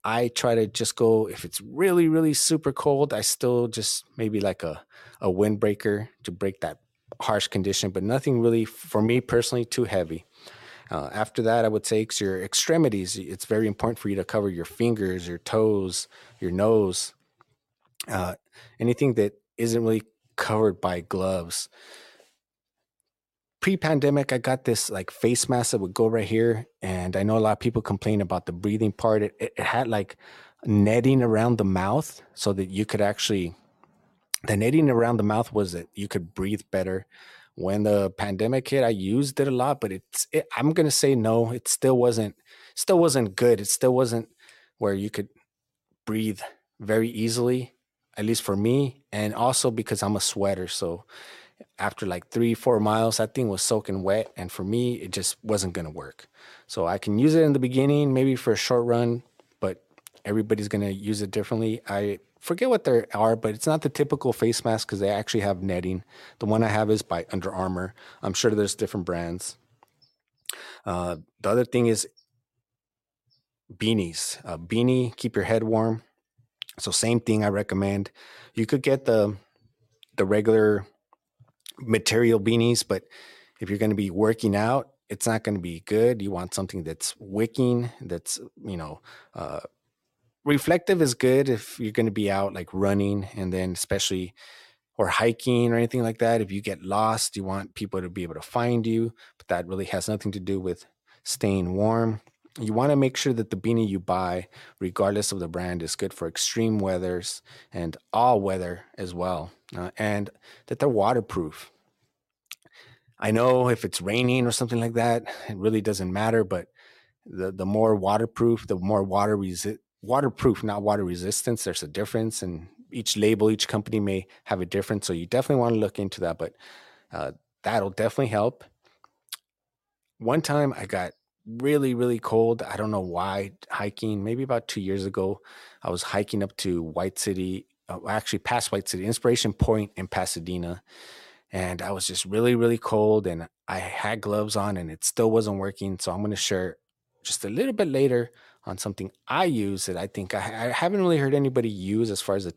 I try to just go if it's really, really super cold, I still just maybe like a, a windbreaker to break that harsh condition, but nothing really for me personally too heavy. Uh, After that, I would say your extremities, it's very important for you to cover your fingers, your toes, your nose, uh, anything that isn't really covered by gloves. Pre pandemic, I got this like face mask that would go right here. And I know a lot of people complain about the breathing part. It, It had like netting around the mouth so that you could actually, the netting around the mouth was that you could breathe better. When the pandemic hit, I used it a lot, but it's—I'm it, gonna say no. It still wasn't, still wasn't good. It still wasn't where you could breathe very easily, at least for me. And also because I'm a sweater, so after like three, four miles, that thing was soaking wet, and for me, it just wasn't gonna work. So I can use it in the beginning, maybe for a short run, but everybody's gonna use it differently. I. Forget what there are, but it's not the typical face mask because they actually have netting. The one I have is by Under Armour. I'm sure there's different brands. Uh, the other thing is beanies. Uh, beanie keep your head warm. So same thing I recommend. You could get the the regular material beanies, but if you're going to be working out, it's not going to be good. You want something that's wicking. That's you know. Uh, Reflective is good if you're going to be out like running and then especially or hiking or anything like that. If you get lost, you want people to be able to find you. But that really has nothing to do with staying warm. You want to make sure that the beanie you buy, regardless of the brand, is good for extreme weather's and all weather as well, uh, and that they're waterproof. I know if it's raining or something like that, it really doesn't matter. But the the more waterproof, the more water resist waterproof not water resistance there's a difference and each label each company may have a difference so you definitely want to look into that but uh, that'll definitely help one time I got really really cold I don't know why hiking maybe about two years ago I was hiking up to white city actually past white city inspiration point in Pasadena and I was just really really cold and I had gloves on and it still wasn't working so I'm going to share just a little bit later on something i use that i think i, I haven't really heard anybody use as far as the